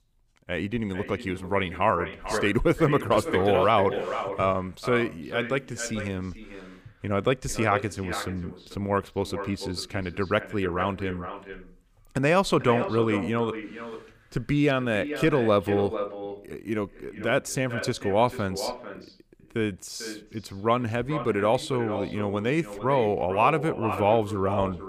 uh, he didn't even look like he was running hard, stayed right. with him across just the whole route. Yep. Um, so I'd like to see him, you know, I'd like to see Hawkinson with some some more explosive pieces kind of directly around him. And they also don't really, you know, to be on that Kittle level, you know, that San Francisco offense, that's it's run heavy, but it also, you know, when they throw, a lot of it revolves around